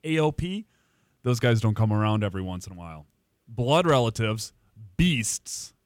AOP, those guys don't come around every once in a while. Blood relatives, Beasts,